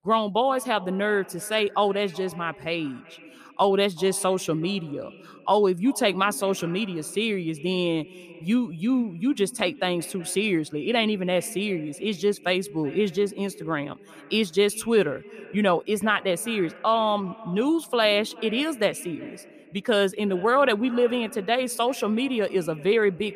Grown boys have the nerve to say, oh, that's just my page. Oh, that's just social media. Oh, if you take my social media serious, then you you you just take things too seriously. It ain't even that serious. It's just Facebook, it's just Instagram, it's just Twitter. You know, it's not that serious. Um, newsflash, it is that serious because in the world that we live in today, social media is a very